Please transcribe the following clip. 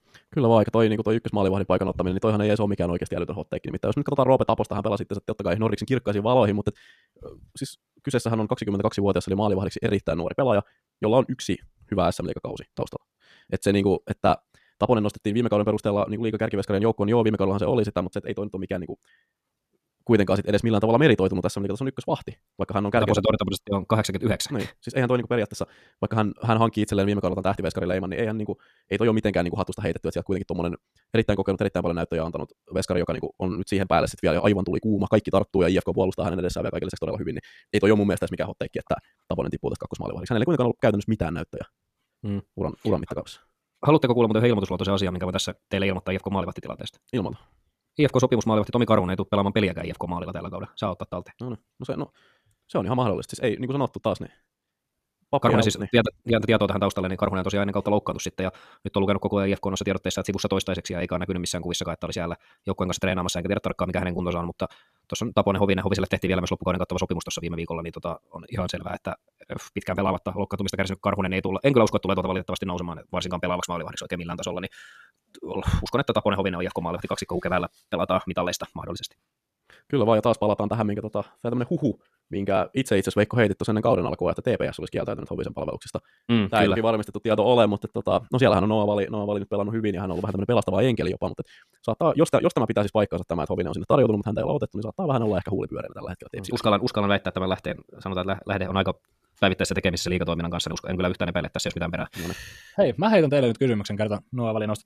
Kyllä vaan, eikä toi, ykkös niin toi ykkösmaalivahdin paikan ottaminen, niin toihan ei se ole mikään oikeasti älytön hotteikki, jos me nyt katsotaan Roope Taposta, hän pelaa sitten, että totta kai kirkkaisiin valoihin, mutta et, siis kyseessähän on 22-vuotias, eli maalivahdiksi erittäin nuori pelaaja, jolla on yksi hyvä SM-liikakausi taustalla. Että, se, että Taponen nostettiin viime kauden perusteella niinku kärkiveskarien joukkoon, niin joo, viime kaudellahan se oli sitä, mutta se, että ei toi nyt ole mikään kuitenkaan edes millään tavalla meritoitunut tässä, mikä tässä on ykkösvahti, vaikka hän on kärkeä. Taposen on 89. Niin. siis eihän toi periaatteessa, vaikka hän, hän hankki itselleen viime kaudella tämän leiman, niin eihän ei toi ole mitenkään hatusta heitetty, että sieltä kuitenkin tuommoinen erittäin kokenut, erittäin paljon näyttöjä antanut Veskari, joka niin on nyt siihen päälle sit vielä ja aivan tuli kuuma, kaikki tarttuu ja IFK puolustaa hänen edessään vielä kaiken todella hyvin, niin ei toi jo mun mielestä edes mikään hotteikki, että Taponen tippuu tästä kakkosmaalivahdiksi. Hänellä ei kuitenkaan ollut käytännössä mitään näyttöjä mm. uran, uran, mittakaavassa. Haluatteko kuulla muuten yhden ilmoitusluontoisen asian, minkä voin tässä teille ilmoittaa IFK tilanteesta? Ilmoita ifk maalivahti Tomi Karhonen ei tule pelaamaan peliäkään IFK-maalilla tällä kaudella, saa ottaa talteen. No, no. No, se, no se on ihan mahdollista, siis ei, niin kuin sanottu taas, niin... Karhonen ja... siis, tietää niin. tietoa tieto tähän taustalle, niin karhunen on tosiaan ennen kautta loukkaantunut sitten ja nyt on lukenut koko ajan IFK-noissa tiedotteissa, että sivussa toistaiseksi ja eikä ole näkynyt missään kuvissakaan, että oli siellä joukkojen kanssa treenaamassa, enkä tiedä tarkkaan mikä hänen kuntonsa on, mutta tuossa on taponen hovinen, hoviselle tehtiin vielä myös loppukauden kattava sopimus tuossa viime viikolla, niin tota, on ihan selvää, että pitkään pelaamatta loukkaantumista kärsinyt karhunen ei tulla. En kyllä usko, että tulee tuota valitettavasti nousemaan, varsinkaan pelaavaksi maalivahdiksi oikein millään tasolla, niin Uskon, että taponen Hovinen on IFK Maalevahti kaksikko keväällä pelataan mitalleista mahdollisesti. Kyllä vaan, ja taas palataan tähän, minkä tota, tämä tämmöinen huhu, minkä itse itse asiassa Veikko heitit sen ennen kauden alkua, että TPS olisi kieltäytynyt Hovisen palveluksesta. Mm, tämä ei toki varmistettu tieto ole, mutta että, no siellähän on Noa Vali, Noa Vali nyt pelannut hyvin ja hän on ollut vähän tämmöinen pelastava enkeli jopa, mutta että saattaa, jos, tä, jos, tämä pitää siis paikkaansa tämä, että Hovinen on sinne tarjoutunut, mutta häntä ei olla otettu, niin saattaa vähän olla ehkä huulipyöreänä tällä hetkellä. Että uskallan, uskallan väittää tämän lähteen, sanotaan, että lä- lähde on aika päivittäisessä tekemisessä liikatoiminnan kanssa, niin usko, en kyllä yhtään epäile, että tässä ei ole mitään perää. No Hei, mä heitän teille nyt kysymyksen kerta. Nuo vali